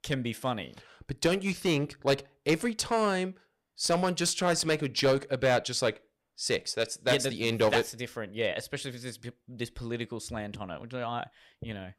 can be funny. But don't you think like. Every time someone just tries to make a joke about just like sex, that's that's yeah, the, the end of that's it. That's different, yeah. Especially if there's this political slant on it, which I, you know.